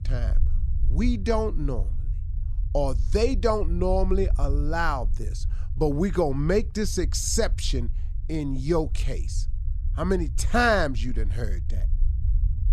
we don't normally, or they don't normally allow this, but we're gonna make this exception in your case? How many times you done heard that?